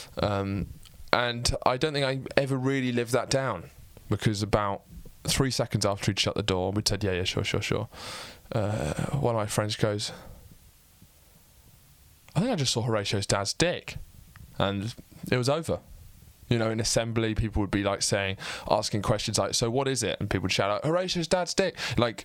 Um and I don't think I ever really lived that down because about three seconds after he'd shut the door, we'd said yeah yeah sure, sure, sure Uh one of my friends goes, I think I just saw Horatio's dad's dick and it was over. You know, in assembly, people would be like saying, asking questions like, "So, what is it?" And people would shout out, "Horatio's dad's dick!" Like,